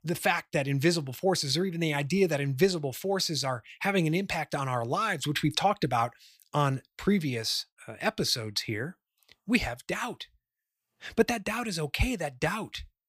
the fact that invisible forces, or even the idea that invisible forces are having an impact on our lives, which we've talked about on previous episodes here, we have doubt. But that doubt is OK, that doubt.